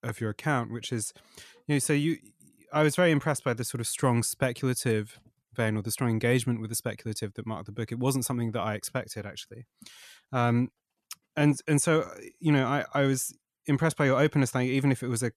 of your account, which is, you know, so you, I was very impressed by the sort of strong speculative vein or the strong engagement with the speculative that marked the book. It wasn't something that I expected actually, um, and and so you know, I I was impressed by your openness, thing like, even if it was a